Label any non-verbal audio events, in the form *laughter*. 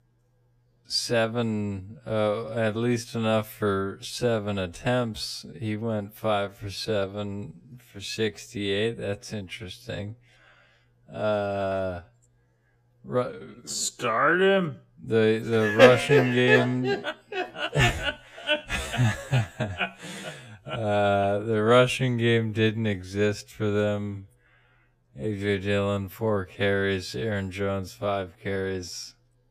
seven, uh, at least enough for seven attempts. He went five for seven for sixty eight. That's interesting. Uh... Ru- Start him. The, the rushing game, *laughs* *laughs* uh, game didn't exist for them. AJ Dillon, four carries. Aaron Jones, five carries.